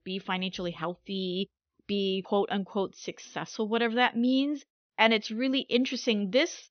be financially healthy be quote unquote successful whatever that means and it's really interesting this